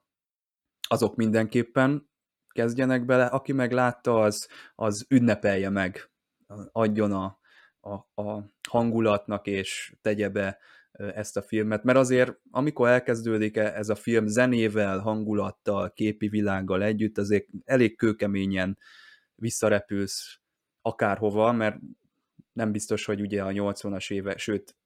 azok mindenképpen. Kezdjenek bele, aki meglátta, az az ünnepelje meg, adjon a, a, a hangulatnak, és tegye be ezt a filmet. Mert azért, amikor elkezdődik ez a film zenével, hangulattal, képi világgal együtt, azért elég kőkeményen visszarepülsz akárhova, mert nem biztos, hogy ugye a 80-as éve, sőt,